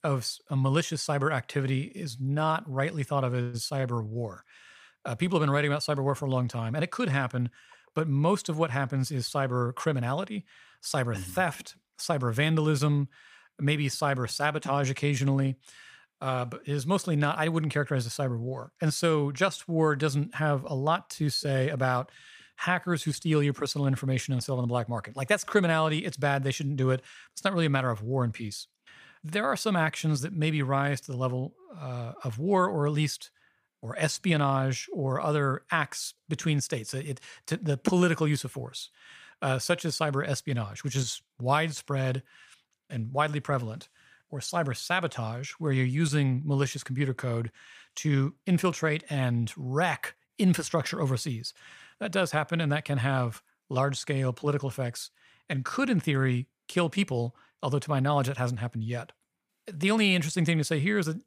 of a malicious cyber activity is not rightly thought of as cyber war. Uh, people have been writing about cyber war for a long time, and it could happen, but most of what happens is cyber criminality, cyber mm-hmm. theft, cyber vandalism, maybe cyber sabotage occasionally. Uh, but it is mostly not. I wouldn't characterize as cyber war. And so, just war doesn't have a lot to say about hackers who steal your personal information and sell on the black market. Like that's criminality. It's bad. They shouldn't do it. It's not really a matter of war and peace. There are some actions that maybe rise to the level uh, of war, or at least. Or espionage or other acts between states, it, to the political use of force, uh, such as cyber espionage, which is widespread and widely prevalent, or cyber sabotage, where you're using malicious computer code to infiltrate and wreck infrastructure overseas. That does happen, and that can have large-scale political effects, and could, in theory, kill people. Although, to my knowledge, it hasn't happened yet. The only interesting thing to say here is that.